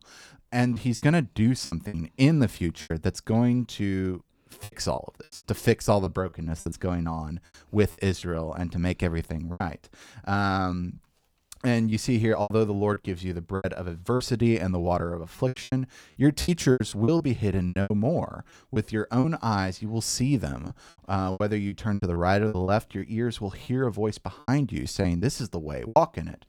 and He's going to do something in the future that's going to fix all of this, to fix all the brokenness that's going on with Israel, and to make everything right. Um, and you see here although the lord gives you the bread of adversity and the water of affliction your teachers will be hidden no more with your own eyes you will see them uh, whether you turn to the right or the left your ears will hear a voice behind you saying this is the way walk in it